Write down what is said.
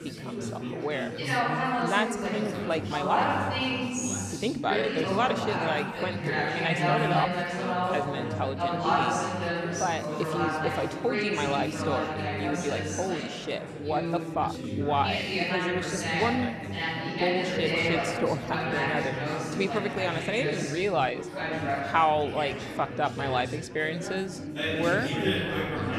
becomes self aware. And that's kind of like my life. If you think about it, there's a lot of shit that I went through. I mean, I started off as an intelligent being. But if you if I told you my life story, you would be like, "Holy shit! What the fuck? Why?" Because it was just one bullshit shitstorm after another. To be perfectly honest, I didn't even realize how like fucked up my life experiences were